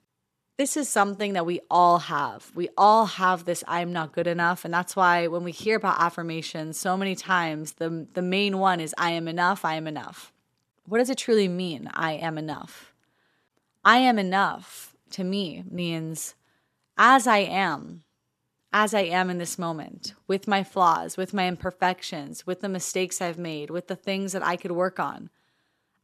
This is something that we all have. We all have this I'm not good enough. And that's why when we hear about affirmations so many times, the, the main one is I am enough, I am enough. What does it truly mean? I am enough. I am enough to me means as I am, as I am in this moment, with my flaws, with my imperfections, with the mistakes I've made, with the things that I could work on,